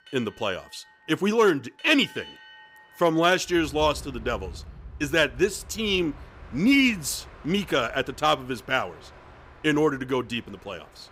in the playoffs? If we learned anything. From last year's loss to the Devils, is that this team needs Mika at the top of his powers in order to go deep in the playoffs. If I